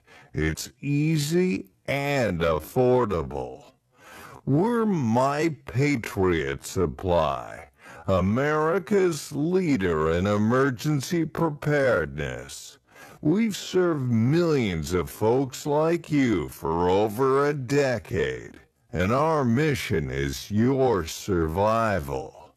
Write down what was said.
It's easy and affordable. We're My Patriot Supply, America's leader in emergency preparedness. We've served millions of folks like you for over a decade, and our mission is your survival.